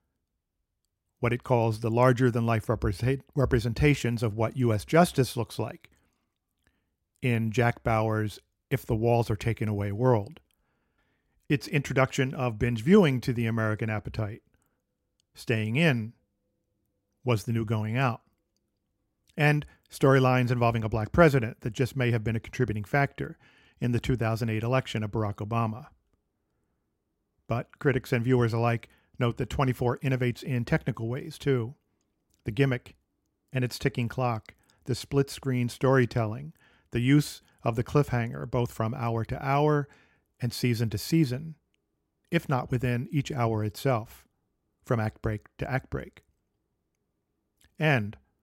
what it calls the larger-than-life representations of what US justice looks like in Jack Bauer's If the Walls Are Taken Away World its introduction of binge-viewing to the American appetite staying in was the new going out and storylines involving a black president that just may have been a contributing factor in the 2008 election of Barack Obama but critics and viewers alike Note that 24 innovates in technical ways too, the gimmick, and its ticking clock, the split-screen storytelling, the use of the cliffhanger both from hour to hour, and season to season, if not within each hour itself, from act break to act break. And,